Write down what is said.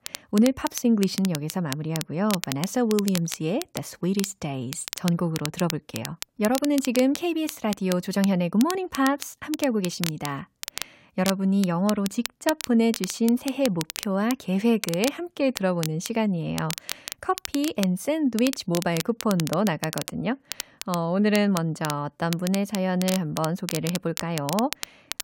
오늘 팝 싱글이시는 여기서 마무리하고요, 바네사 윌리엄스의 'The Sweetest Days' 전곡으로 들어볼게요. 여러분은 지금 KBS 라디오 조정현의 Good morning 모닝 팝스 함께하고 계십니다. 여러분이 영어로 직접 보내주신 새해 목표와 계획을 함께 들어보는 시간이에요. 커피 앤 샌드위치 모바일 쿠폰도 나가거든요. 어, 오늘은 먼저 어떤 분의 사연을 한번 소개를 해볼까요?